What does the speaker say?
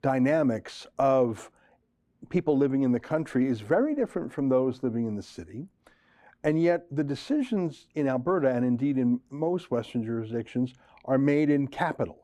dynamics of people living in the country is very different from those living in the city and yet the decisions in Alberta and indeed in most western jurisdictions are made in